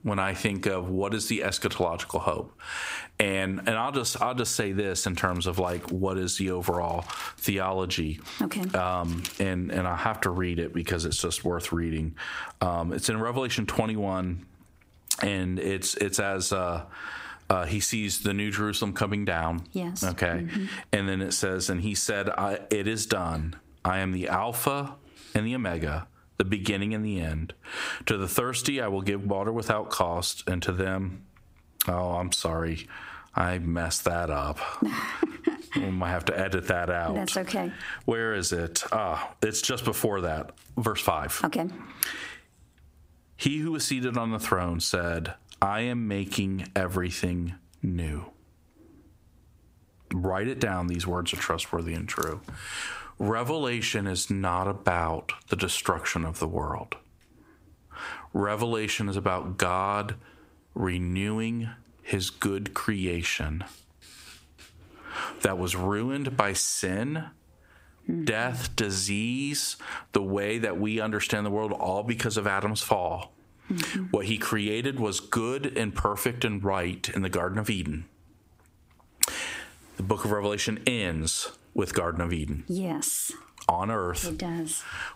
when I think of what is the eschatological hope. And and I'll just I'll just say this in terms of like what is the overall theology? Okay. Um. And and I have to read it because it's just worth reading. Um. It's in Revelation 21, and it's it's as uh, uh he sees the New Jerusalem coming down. Yes. Okay. Mm-hmm. And then it says, and he said, "I it is done. I am the Alpha and the Omega, the beginning and the end. To the thirsty, I will give water without cost, and to them, oh, I'm sorry. I messed that up. I have to edit that out. That's okay. Where is it? Ah, oh, it's just before that, verse five. Okay. He who was seated on the throne said, I am making everything new. Write it down. These words are trustworthy and true. Revelation is not about the destruction of the world, Revelation is about God renewing his good creation that was ruined by sin mm-hmm. death disease the way that we understand the world all because of Adam's fall mm-hmm. what he created was good and perfect and right in the garden of eden the book of revelation ends with garden of eden yes on earth it does